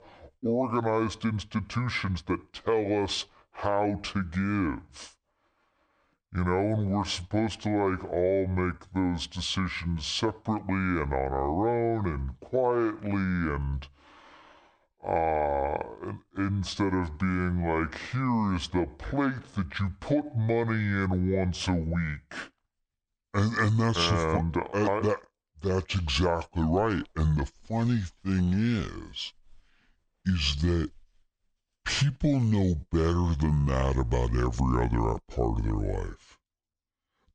organized institutions that tell us how to give, you know, and we're supposed to like all make those decisions separately and on our own and quietly, and uh, instead of being like, here is the plate that you put money in once a week. And, and, that's, and the, I, that, that's exactly right. And the funny thing is, is that people know better than that about every other part of their life.